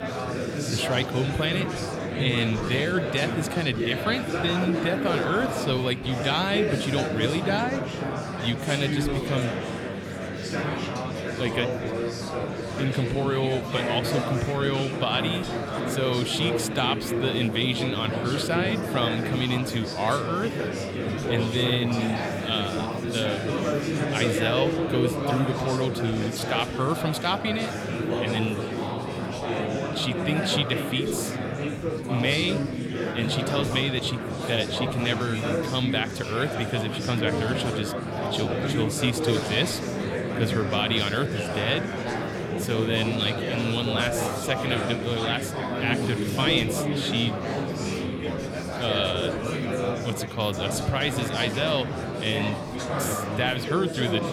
the Strike Home Planet, and their death is kind of different than death on Earth. So like you die, but you don't really die. You kind of just become like a incorporeal but also corporeal body so she stops the invasion on her side from coming into our earth and then uh, the Izel goes through the portal to stop her from stopping it and then she thinks she defeats may and she tells may that she that she can never come back to earth because if she comes back to earth she'll just she'll she'll cease to exist because her body on earth is dead. So then like in one last second of de- or last act of defiance, she uh what's it called? Uh, surprises Iselle and stabs her through the